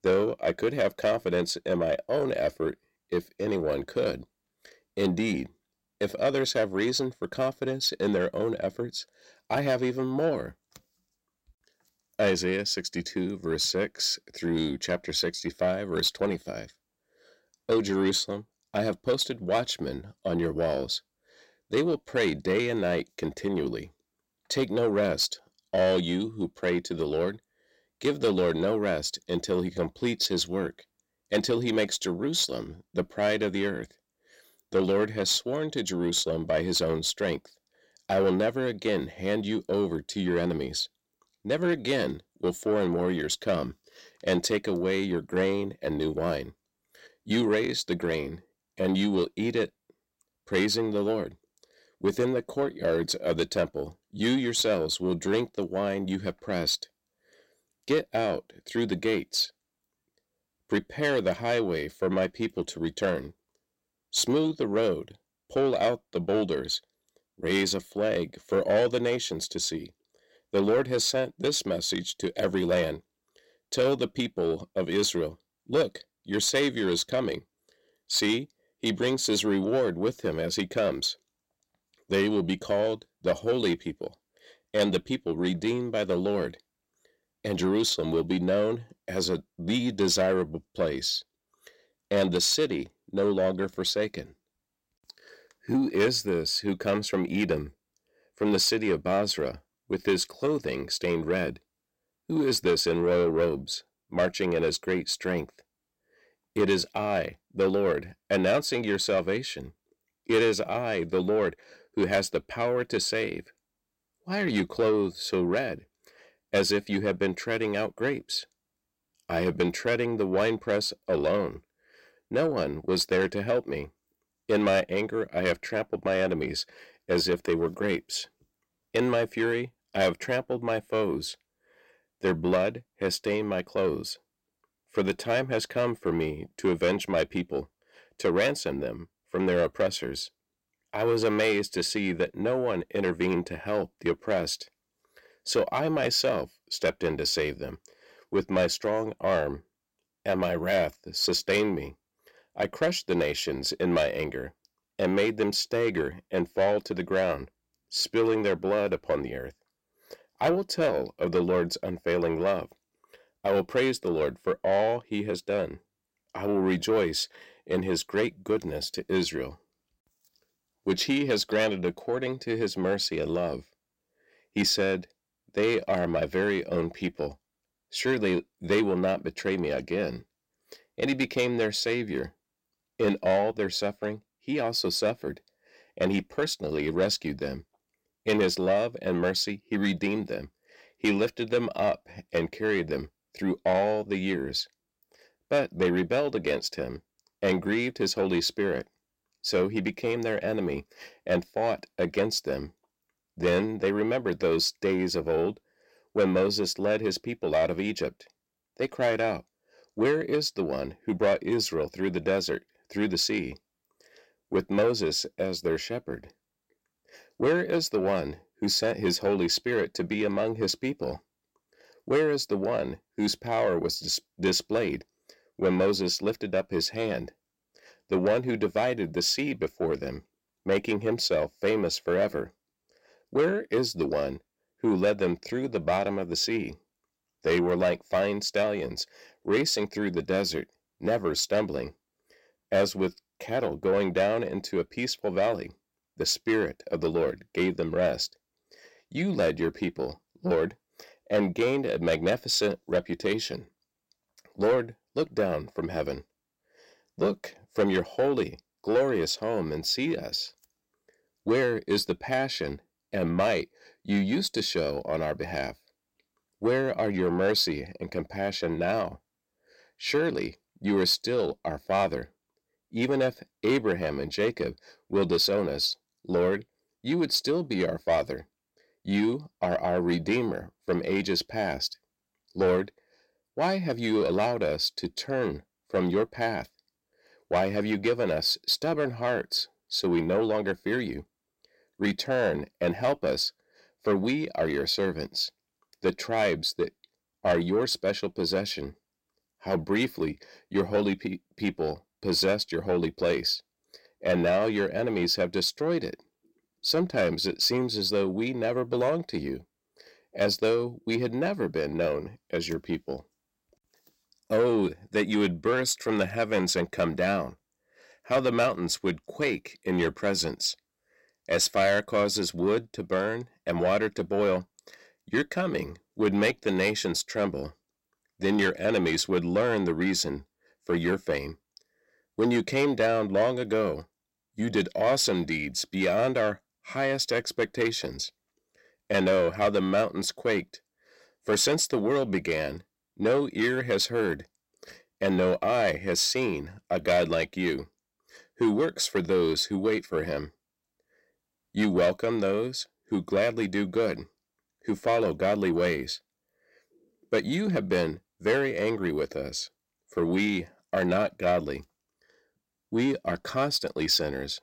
though I could have confidence in my own effort if anyone could. Indeed, if others have reason for confidence in their own efforts, I have even more. Isaiah sixty verse two six through chapter 65, sixty five twenty five. O Jerusalem, I have posted watchmen on your walls. They will pray day and night continually. Take no rest, all you who pray to the Lord, give the Lord no rest until he completes his work, until he makes Jerusalem the pride of the earth. The Lord has sworn to Jerusalem by his own strength, I will never again hand you over to your enemies. Never again will foreign warriors come and take away your grain and new wine. You raise the grain, and you will eat it, praising the Lord. Within the courtyards of the temple, you yourselves will drink the wine you have pressed. Get out through the gates. Prepare the highway for my people to return. Smooth the road. Pull out the boulders. Raise a flag for all the nations to see. The Lord has sent this message to every land. Tell the people of Israel, Look, your Savior is coming. See, he brings his reward with him as he comes. They will be called the holy people, and the people redeemed by the Lord. And Jerusalem will be known as a, the desirable place, and the city no longer forsaken. Who is this who comes from Edom, from the city of Basra? With his clothing stained red. Who is this in royal robes, marching in his great strength? It is I, the Lord, announcing your salvation. It is I, the Lord, who has the power to save. Why are you clothed so red, as if you have been treading out grapes? I have been treading the winepress alone. No one was there to help me. In my anger, I have trampled my enemies as if they were grapes. In my fury, I have trampled my foes. Their blood has stained my clothes. For the time has come for me to avenge my people, to ransom them from their oppressors. I was amazed to see that no one intervened to help the oppressed. So I myself stepped in to save them with my strong arm, and my wrath sustained me. I crushed the nations in my anger and made them stagger and fall to the ground, spilling their blood upon the earth. I will tell of the Lord's unfailing love. I will praise the Lord for all he has done. I will rejoice in his great goodness to Israel, which he has granted according to his mercy and love. He said, They are my very own people. Surely they will not betray me again. And he became their Savior. In all their suffering, he also suffered, and he personally rescued them. In his love and mercy, he redeemed them. He lifted them up and carried them through all the years. But they rebelled against him and grieved his Holy Spirit. So he became their enemy and fought against them. Then they remembered those days of old when Moses led his people out of Egypt. They cried out, Where is the one who brought Israel through the desert, through the sea? With Moses as their shepherd, where is the one who sent his Holy Spirit to be among his people? Where is the one whose power was dis- displayed when Moses lifted up his hand? The one who divided the sea before them, making himself famous forever. Where is the one who led them through the bottom of the sea? They were like fine stallions racing through the desert, never stumbling, as with cattle going down into a peaceful valley. The Spirit of the Lord gave them rest. You led your people, Lord, and gained a magnificent reputation. Lord, look down from heaven. Look from your holy, glorious home and see us. Where is the passion and might you used to show on our behalf? Where are your mercy and compassion now? Surely you are still our Father. Even if Abraham and Jacob will disown us, Lord, you would still be our Father. You are our Redeemer from ages past. Lord, why have you allowed us to turn from your path? Why have you given us stubborn hearts so we no longer fear you? Return and help us, for we are your servants, the tribes that are your special possession. How briefly your holy pe- people possessed your holy place. And now your enemies have destroyed it. Sometimes it seems as though we never belonged to you, as though we had never been known as your people. Oh, that you would burst from the heavens and come down! How the mountains would quake in your presence! As fire causes wood to burn and water to boil, your coming would make the nations tremble. Then your enemies would learn the reason for your fame. When you came down long ago, you did awesome deeds beyond our highest expectations. And oh, how the mountains quaked! For since the world began, no ear has heard and no eye has seen a God like you, who works for those who wait for him. You welcome those who gladly do good, who follow godly ways. But you have been very angry with us, for we are not godly. We are constantly sinners.